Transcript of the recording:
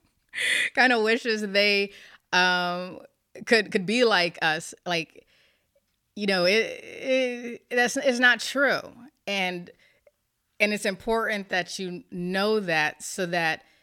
kind of wishes they um, could could be like us like you know it, it that's it's not true and and it's important that you know that so that